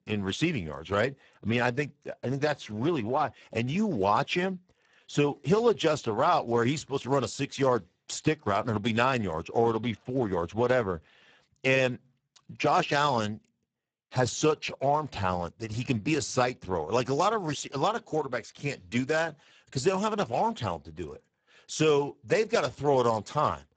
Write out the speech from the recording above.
in receiving yards, right? I mean, I think I think that's really why. And you watch him, so he'll adjust a route where he's supposed to run a six yard stick route, and it'll be nine yards, or it'll be four yards, whatever. And Josh Allen has such arm talent that he can be a sight thrower. Like a lot of rece- a lot of quarterbacks can't do that because they don't have enough arm talent to do it. So they've got to throw it on time.